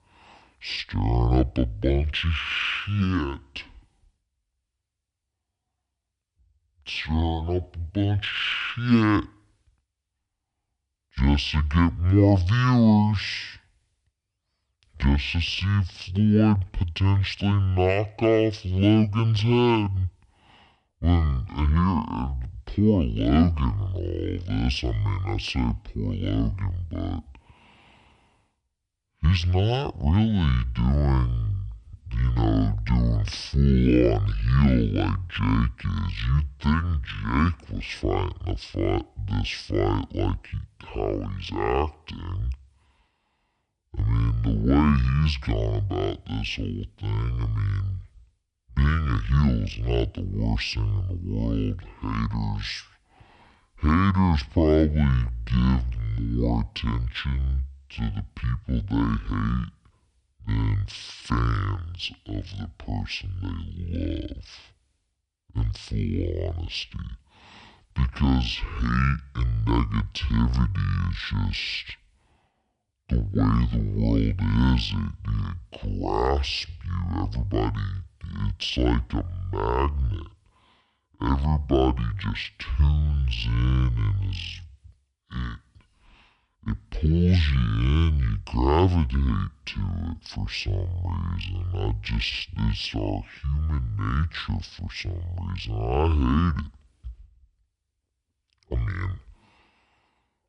stirring up a bunch of shit, stirring up a bunch of shit, just to get more viewers, just to see Floyd potentially knock off Logan's head. When here, poor Logan and all this. I mean, I say poor Logan, but. He's not really doing, you know, doing full-on heel like Jake is. You'd think Jake was fighting the fight, this fight, like he, how he's acting. I mean, the way he's gone about this whole thing. I mean, being a heel is not the worst thing in the world. Haters, haters probably give more attention to the people they hate than fans of the person they love. In full honesty, because hate and negativity is just the way the world is. It, it grasps you. Everybody, it's like a magnet. Everybody just tunes in and is it it pulls you in, you gravitate to it for some reason. I just it's our human nature for some reason. I hate it. I mean,